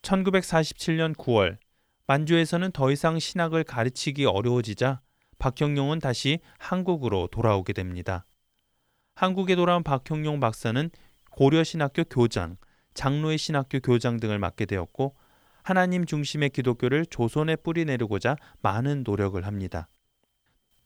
1947년 9월 만주에서는 더 이상 신학을 가르치기 어려워지자 박형룡은 다시 한국으로 돌아오게 됩니다. 한국에 돌아온 박형룡 박사는 고려신학교 교장, 장로의 신학교 교장 등을 맡게 되었고, 하나님 중심의 기독교를 조선에 뿌리내리고자 많은 노력을 합니다.